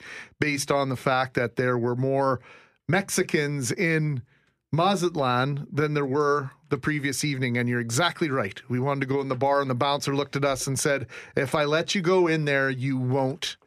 based on the fact that there were more Mexicans in. Mazatlan than there were the previous evening. And you're exactly right. We wanted to go in the bar and the bouncer looked at us and said, if I let you go in there, you won't